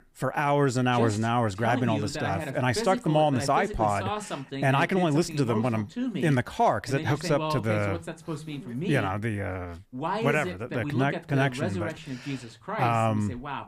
for hours and hours and hours, grabbing all this stuff. And I stuck them all in this iPod, and I can only listen to them when I'm in the car because it hooks up to the you know the uh whatever the the connect connection but um